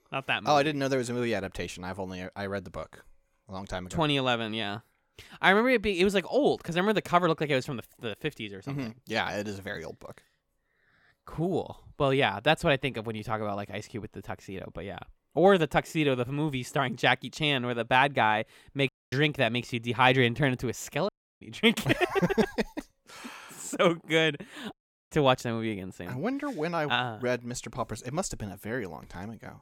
Not that much. Oh, I didn't know there was a movie adaptation. I've only I read the book, a long time ago. Twenty eleven, yeah. I remember it being. It was like old because I remember the cover looked like it was from the fifties or something. Mm-hmm. Yeah, it is a very old book. Cool. Well, yeah, that's what I think of when you talk about like Ice Cube with the tuxedo. But yeah, or the tuxedo, the movie starring Jackie Chan where the bad guy makes drink that makes you dehydrate and turn into a skeleton when you drink it. So good. to watch that movie again soon. I wonder when I uh, read Mr. Popper's. It must have been a very long time ago.